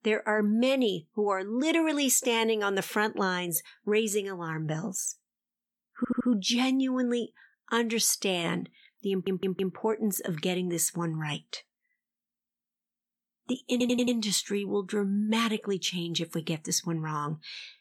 there are many who are literally standing on the front lines, raising alarm bells, who genuinely understand the importance of getting this one right. The industry will dramatically change if we get this one wrong.